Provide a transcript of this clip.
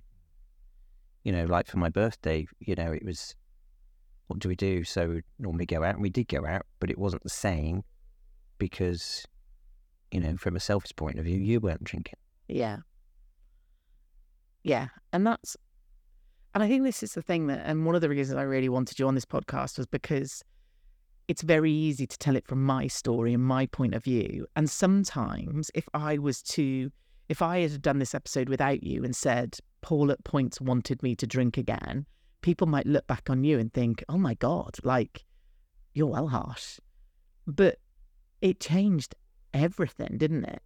you know like for my birthday you know it was what do we do so we'd normally go out and we did go out but it wasn't the same because you know from a selfish point of view you weren't drinking yeah yeah and that's and I think this is the thing that, and one of the reasons I really wanted you on this podcast was because it's very easy to tell it from my story and my point of view. And sometimes if I was to, if I had done this episode without you and said, Paul at points wanted me to drink again, people might look back on you and think, oh my God, like you're well harsh. But it changed everything, didn't it?